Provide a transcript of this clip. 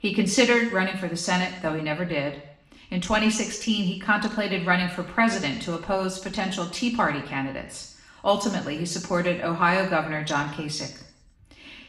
He considered running for the Senate, though he never did. In 2016, he contemplated running for president to oppose potential Tea Party candidates. Ultimately, he supported Ohio Governor John Kasich.